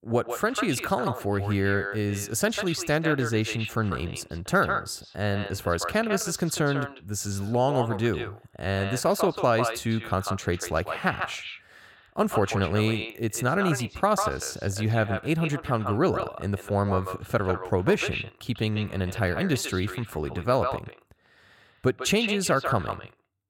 What Frenchie is calling for here is essentially standardization for names and terms. And as far as cannabis is concerned, this is long overdue, and this also applies to concentrates like hash. Unfortunately, it's not an easy process as you have an 800 pound gorilla in the form of federal prohibition keeping an entire industry from fully developing. But changes are coming.